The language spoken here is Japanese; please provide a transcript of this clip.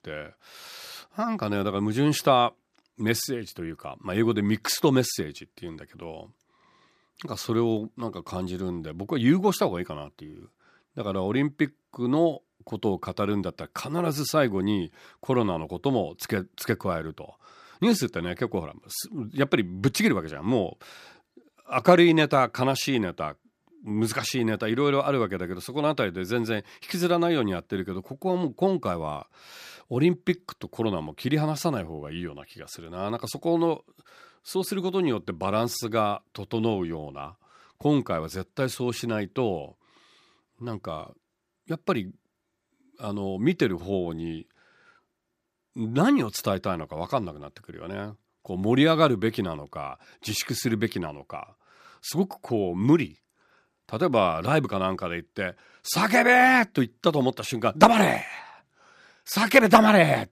てなんかねだから矛盾したメッセージというか、まあ、英語でミックスドメッセージっていうんだけど。なんかそれをなんか感じるんで僕は融合した方がいいいかなっていうだからオリンピックのことを語るんだったら必ず最後にコロナのことも付け,付け加えるとニュースってね結構ほらやっぱりぶっちぎるわけじゃんもう明るいネタ悲しいネタ難しいネタいろいろあるわけだけどそこのあたりで全然引きずらないようにやってるけどここはもう今回はオリンピックとコロナも切り離さない方がいいような気がするな。なんかそこのそうううすることによよってバランスが整うような今回は絶対そうしないとなんかやっぱりあの見てる方に何を伝えたいのか分かんなくなってくるよねこう盛り上がるべきなのか自粛するべきなのかすごくこう無理例えばライブかなんかで言って「叫べー!」と言ったと思った瞬間「黙れ叫べ黙れ